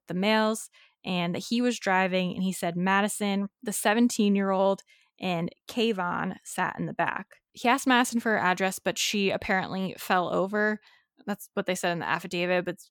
the males. And that he was driving, and he said Madison, the 17 year old, and Kayvon sat in the back. He asked Madison for her address, but she apparently fell over. That's what they said in the affidavit, but